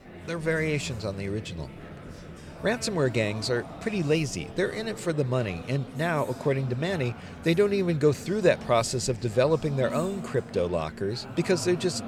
they're variations on the original. Ransomware gangs are pretty lazy. They're in it for the money, and now, according to Manny, they don't even go through that process of developing their own crypto lockers because they're just